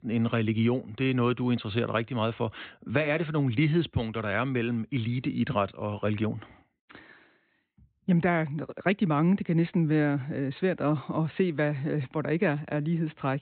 en religion. Det er noget, du er interesseret rigtig meget for. Hvad er det for nogle lighedspunkter, der er mellem eliteidræt og religion? Jamen, der er rigtig mange. Det kan næsten være øh, svært at, at se, hvad, øh, hvor der ikke er, er